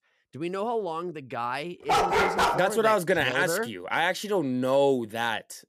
Do we know how long the guy is in prison for That's what I was going to ask you. I actually don't know that.